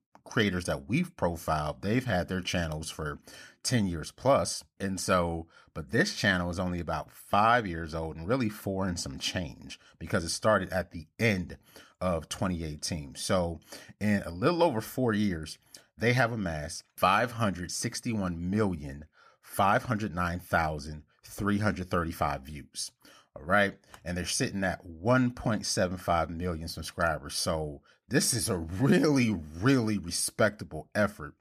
Creators that we've profiled, they've had their channels for 10 years plus. And so, but this channel is only about five years old and really four and some change because it started at the end of 2018. So, in a little over four years, they have amassed 561,509,000. 335 views. All right. And they're sitting at 1.75 million subscribers. So this is a really, really respectable effort